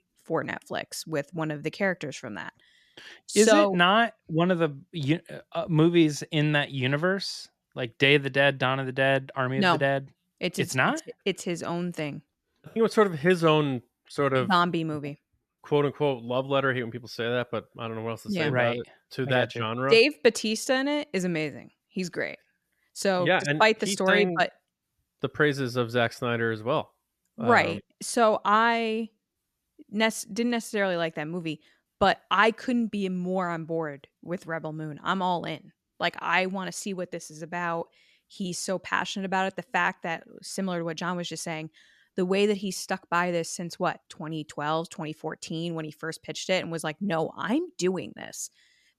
for Netflix with one of the characters from that. Is so, it not one of the uh, movies in that universe, like Day of the Dead, Dawn of the Dead, Army no. of the Dead? it's it's not. It's, it's his own thing. I think it was sort of his own sort of zombie movie, quote unquote love letter. Hate when people say that, but I don't know what else to say yeah, about right. it, To I that agree. genre, with Dave batista in it is amazing. He's great. So, yeah, despite the story, but the praises of Zack Snyder as well. Uh, right. So, I ne- didn't necessarily like that movie, but I couldn't be more on board with Rebel Moon. I'm all in. Like, I want to see what this is about. He's so passionate about it. The fact that, similar to what John was just saying, the way that he stuck by this since what, 2012, 2014 when he first pitched it and was like, no, I'm doing this.